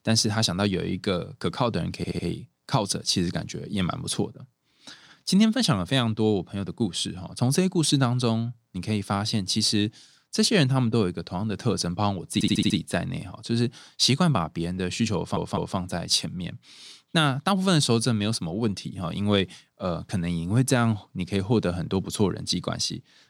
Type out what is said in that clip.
但是他想到有一个可靠的人可以靠着，其实感觉也蛮不错的。今天分享了非常多我朋友的故事哈，从这些故事当中，你可以发现其实这些人他们都有一个同样的特征，包括我自己在内哈，就是习惯把别人的需求放在前面。那大部分的时候这没有什么问题哈，因为呃可能因为这样你可以获得很多不错人际关系。